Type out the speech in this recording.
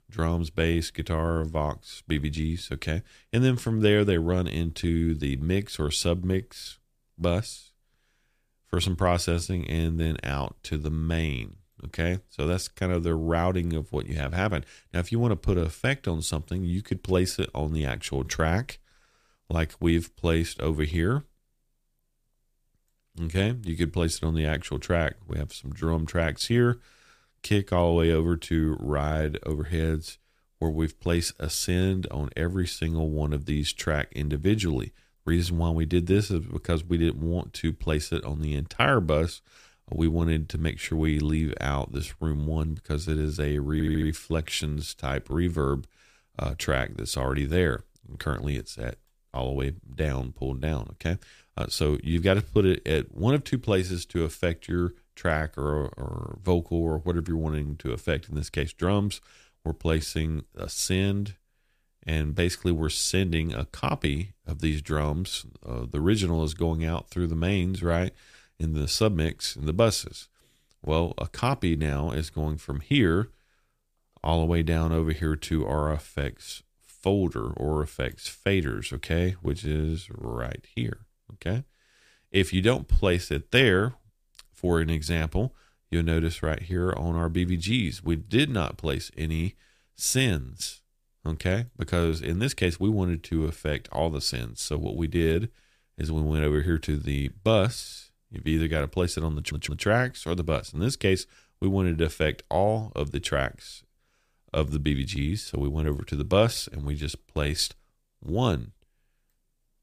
drums, bass, guitar, vox, BBGs. Okay, and then from there they run into the mix or submix bus for some processing, and then out to the main. Okay, so that's kind of the routing of what you have happen. Now, if you want to put an effect on something, you could place it on the actual track like we've placed over here okay you could place it on the actual track we have some drum tracks here kick all the way over to ride overheads where we've placed ascend on every single one of these track individually reason why we did this is because we didn't want to place it on the entire bus we wanted to make sure we leave out this room one because it is a reflections type reverb uh, track that's already there and currently it's at all the way down pulled down okay uh, so you've got to put it at one of two places to affect your track or, or vocal or whatever you're wanting to affect in this case drums we're placing a send and basically we're sending a copy of these drums uh, the original is going out through the mains right in the submix, in the buses well a copy now is going from here all the way down over here to our effects Folder or effects faders, okay, which is right here, okay. If you don't place it there, for an example, you'll notice right here on our BVGs, we did not place any sins, okay, because in this case, we wanted to affect all the sins. So what we did is we went over here to the bus. You've either got to place it on the tracks or the bus. In this case, we wanted to affect all of the tracks. Of the bvgs so we went over to the bus and we just placed one